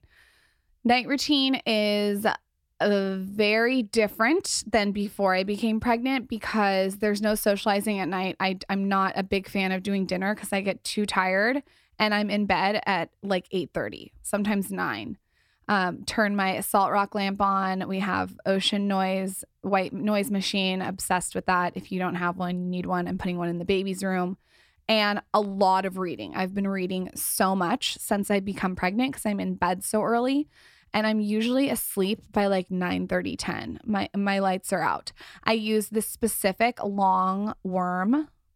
night routine is very different than before i became pregnant because there's no socializing at night I, i'm not a big fan of doing dinner because i get too tired and i'm in bed at like 8.30 sometimes 9 um, turn my salt rock lamp on we have ocean noise white noise machine obsessed with that if you don't have one you need one i'm putting one in the baby's room and a lot of reading. I've been reading so much since I become pregnant because I'm in bed so early. And I'm usually asleep by like 9:30, 10. My my lights are out. I use this specific long worm